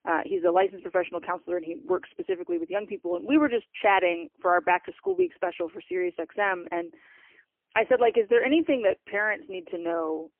Uh, he's a licensed professional counselor and he works specifically with young people. And we were just chatting for our back to school week special for Sirius XM. And i said like is there anything that parents need to know